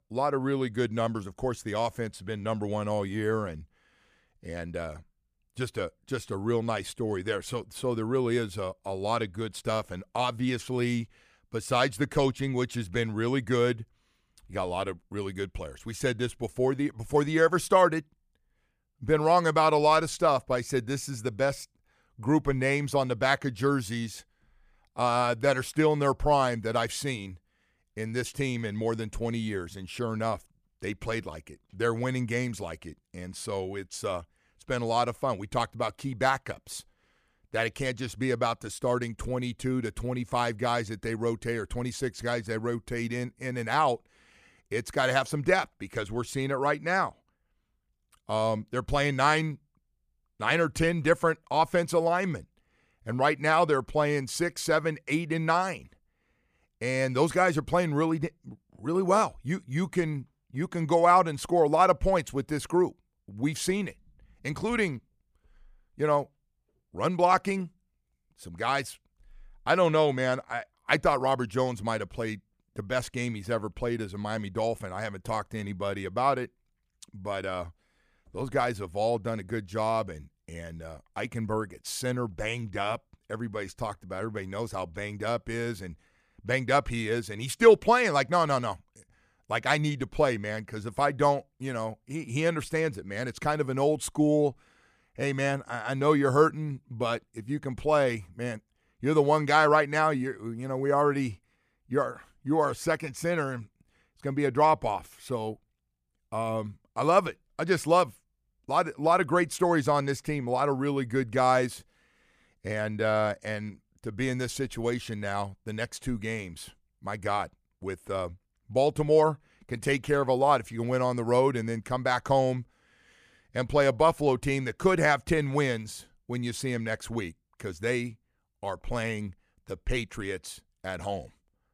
a lot of really good numbers of course the offense has been number 1 all year and and uh, just a just a real nice story there so so there really is a, a lot of good stuff and obviously Besides the coaching, which has been really good, you got a lot of really good players. We said this before the before the year ever started. Been wrong about a lot of stuff, but I said this is the best group of names on the back of jerseys uh, that are still in their prime that I've seen in this team in more than 20 years. And sure enough, they played like it. They're winning games like it, and so it's uh, it's been a lot of fun. We talked about key backups that it can't just be about the starting 22 to 25 guys that they rotate or 26 guys that rotate in, in and out it's got to have some depth because we're seeing it right now um, they're playing nine nine or ten different offense alignment and right now they're playing six seven eight and nine and those guys are playing really really well you, you can you can go out and score a lot of points with this group we've seen it including you know run blocking some guys i don't know man i, I thought robert jones might have played the best game he's ever played as a miami dolphin i haven't talked to anybody about it but uh, those guys have all done a good job and, and uh, eichenberg at center banged up everybody's talked about it. everybody knows how banged up is and banged up he is and he's still playing like no no no like i need to play man because if i don't you know he, he understands it man it's kind of an old school Hey man, I know you're hurting, but if you can play, man, you're the one guy right now. You you know we already you're you are second center, and it's gonna be a drop off. So um, I love it. I just love a lot a lot of great stories on this team. A lot of really good guys, and uh, and to be in this situation now, the next two games, my God, with uh, Baltimore can take care of a lot if you can win on the road and then come back home and play a buffalo team that could have 10 wins when you see them next week because they are playing the patriots at home